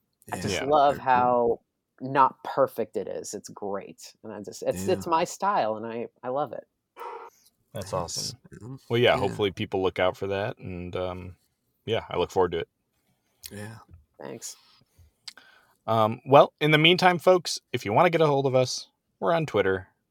Yeah. I just yeah. love how not perfect it is. It's great, and I just it's yeah. it's my style, and I I love it. That's awesome. Well, yeah. yeah. Hopefully, people look out for that, and um, yeah, I look forward to it. Yeah. Thanks. Um, well in the meantime folks if you want to get a hold of us we're on twitter